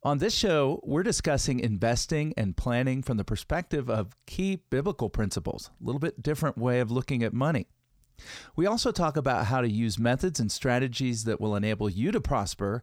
on this show we're discussing investing and planning from the perspective of key biblical principles a little bit different way of looking at money we also talk about how to use methods and strategies that will enable you to prosper